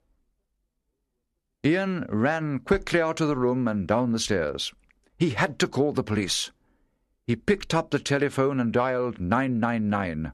Ian ran quickly out of the room and down the stairs. He had to call the police. He picked up the telephone and dialed